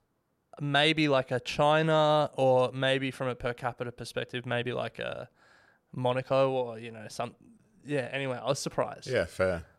maybe like a China or maybe from a per capita perspective, maybe like a Monaco or, you know, some. Yeah, anyway, I was surprised. Yeah, fair.